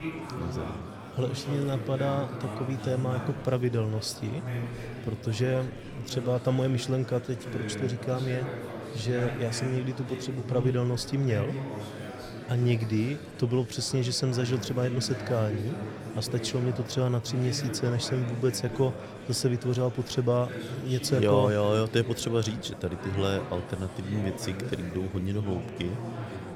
Ale ještě mě napadá takový téma jako pravidelnosti, protože třeba ta moje myšlenka teď, proč to říkám, je, že já jsem někdy tu potřebu pravidelnosti měl a někdy to bylo přesně, že jsem zažil třeba jedno setkání a stačilo mě to třeba na tři měsíce, než jsem vůbec jako zase vytvořila potřeba něco jako... Jo, jo, jo, to je potřeba říct, že tady tyhle alternativní věci, které jdou hodně do hloubky,